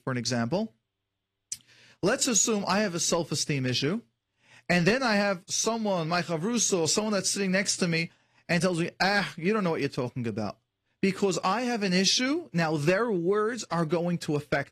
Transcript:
for an example. Let's assume I have a self esteem issue, and then I have someone, my Russo, someone that's sitting next to me. And tells me, ah, you don't know what you're talking about. Because I have an issue. Now, their words are going to